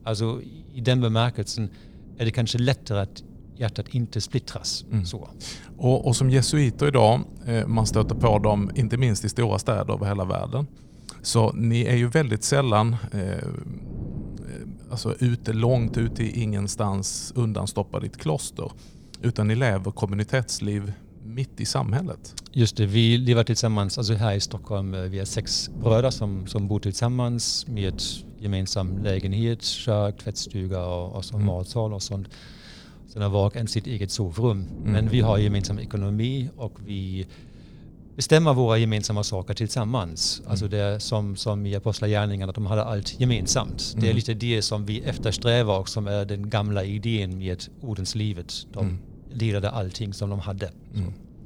Alltså, i, i den bemärkelsen är det kanske lättare att hjärtat inte splittras. Mm. Så. Och, och som jesuiter idag, man stöter på dem inte minst i stora städer över hela världen. Så ni är ju väldigt sällan eh, alltså ute, långt ute i ingenstans, undanstoppade ett kloster. Utan ni lever kommunitetsliv mitt i samhället. Just det, vi lever tillsammans. Alltså här i Stockholm är har sex bröder som, som bor tillsammans med gemensam lägenhet, kök, tvättstuga och, och så, mm. matsal och sånt. Sinavag och en sitt eget sovrum. Mm. Men vi har en gemensam ekonomi och vi bestämmer våra gemensamma saker tillsammans. Mm. Alltså det är som, som i att de hade allt gemensamt. Mm. Det är lite det som vi eftersträvar också som är den gamla idén med livet. De mm. delade allting som de hade.